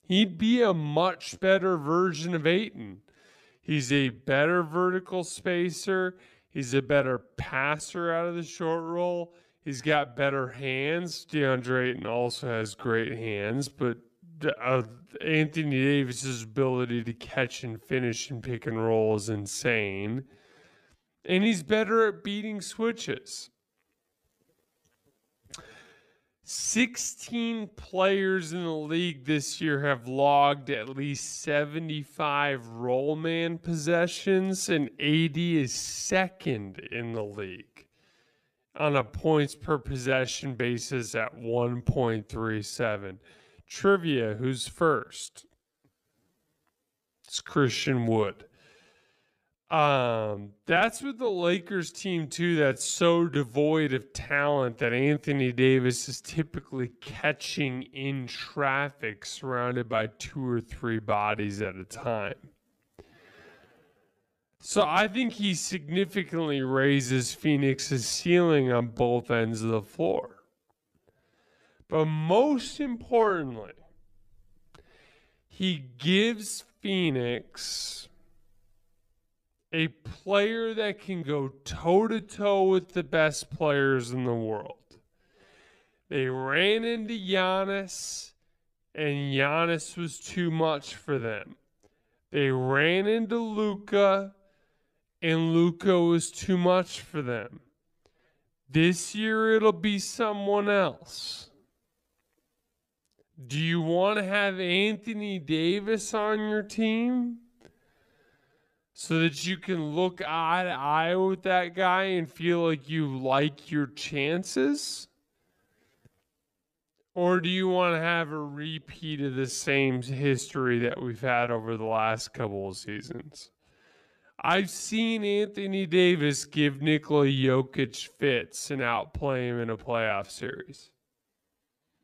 he'd be a much better version of Ayton. He's a better vertical spacer, he's a better passer out of the short roll, he's got better hands. DeAndre Ayton also has great hands, but Anthony Davis's ability to catch and finish and pick and roll is insane. And he's better at beating switches. 16 players in the league this year have logged at least 75 roll man possessions, and AD is second in the league on a points per possession basis at 1.37. Trivia: Who's first? It's Christian Wood. Um, that's with the Lakers team too. That's so devoid of talent that Anthony Davis is typically catching in traffic, surrounded by two or three bodies at a time. So I think he significantly raises Phoenix's ceiling on both ends of the floor. But most importantly, he gives Phoenix. A player that can go toe to toe with the best players in the world. They ran into Giannis and Giannis was too much for them. They ran into Luca and Luca was too much for them. This year it'll be someone else. Do you want to have Anthony Davis on your team so that you can look eye to eye with that guy and feel like you like your chances? Or do you want to have a repeat of the same history that we've had over the last couple of seasons? I've seen Anthony Davis give Nikola Jokic fits and outplay him in a playoff series.